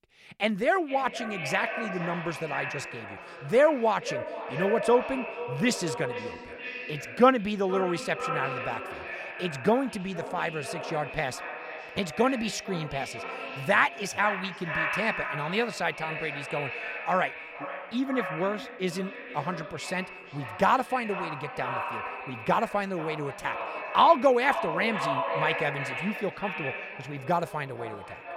And they're watching exactly the numbers that I just gave you. They're watching, you know what's open? This is going to be open. It's going to be the little reception out of the backfield. It's going to be the five or six yard pass. It's going to be screen passes. That is how we can beat Tampa. And on the other side, Tom Brady's going, all right. Even if worse isn't hundred percent, we've got to find a way to get down the field. We've got to find a way to attack. I'll go after Ramsey, Mike Evans, if you feel comfortable, because we've got to find a way to attack.